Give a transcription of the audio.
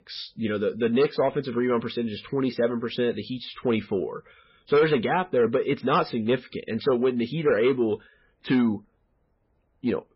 You know, the the Knicks offensive rebound percentage is 27%, the Heat's 24 So there's a gap there, but it's not significant. And so when the Heat are able to, you know,